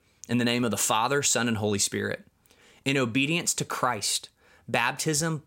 in the name of the Father, Son, and Holy Spirit. In obedience to Christ, baptism